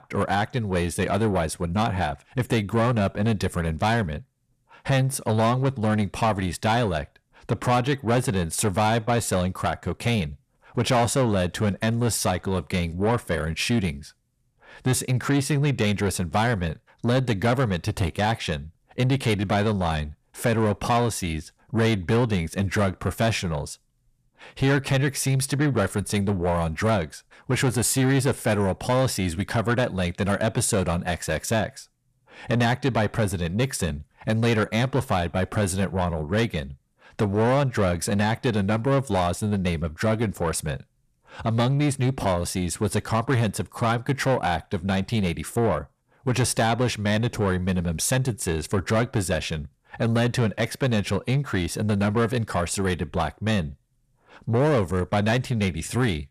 or act in ways they otherwise would not have if they'd grown up in a different environment. hence along with learning poverty's dialect the project residents survived by selling crack cocaine which also led to an endless cycle of gang warfare and shootings. This increasingly dangerous environment led the government to take action, indicated by the line Federal Policies, Raid Buildings, and Drug Professionals. Here, Kendrick seems to be referencing the War on Drugs, which was a series of federal policies we covered at length in our episode on XXX. Enacted by President Nixon, and later amplified by President Ronald Reagan, the War on Drugs enacted a number of laws in the name of drug enforcement. Among these new policies was the Comprehensive Crime Control Act of 1984, which established mandatory minimum sentences for drug possession and led to an exponential increase in the number of incarcerated black men. Moreover, by